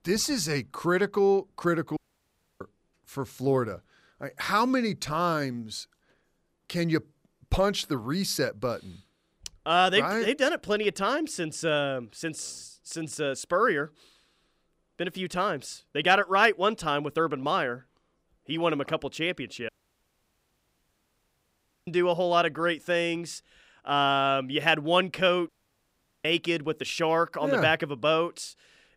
this is a critical critical for Florida how many times can you punch the reset button uh, they've, right? they've done it plenty of times since, uh, since since since uh, spurrier. Been a few times. They got it right one time with Urban Meyer. He won him a couple championships. didn't do a whole lot of great things. Um, you had one coach naked with the shark on yeah. the back of a boat.